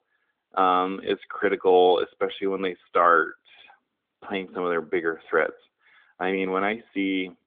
um, is critical, especially when they start playing some of their bigger threats. I mean, when I see,